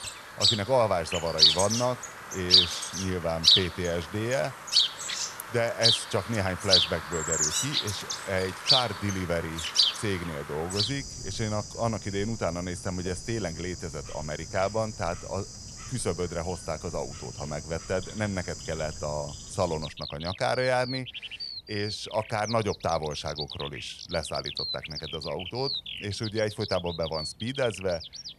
akinek alvászavarai vannak, és nyilván PTSD-je, de ez csak néhány flashbackből derül ki, és egy car delivery cégnél dolgozik, és én annak idején utána néztem, hogy ez tényleg létezett Amerikában, tehát a, küszöbödre hozták az autót, ha megvetted, nem neked kellett a szalonosnak a nyakára járni, és akár nagyobb távolságokról is leszállították neked az autót, és ugye egyfolytában be van speedezve,